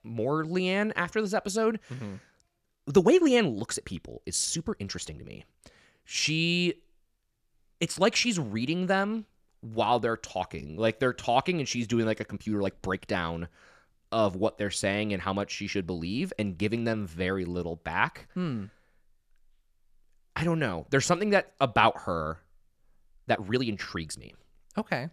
more Leanne after this episode. Mhm. The way Leanne looks at people is super interesting to me. She, it's like she's reading them while they're talking. Like they're talking and she's doing like a computer like breakdown of what they're saying and how much she should believe and giving them very little back. Hmm. I don't know. There's something that about her that really intrigues me. Okay.